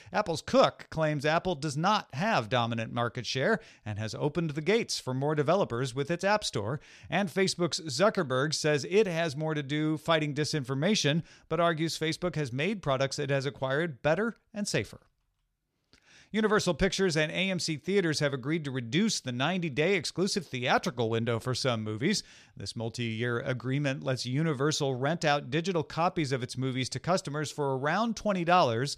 Apple's Cook claims Apple does not have dominant market share and has opened the gates for more developers with its App Store and Facebook's Zuckerberg says it has more to do fighting disinformation, but argues Facebook has made products it has acquired better and safer. Universal Pictures and AMC Theaters have agreed to reduce the 90 day exclusive theatrical window for some movies. This multi year agreement lets Universal rent out digital copies of its movies to customers for around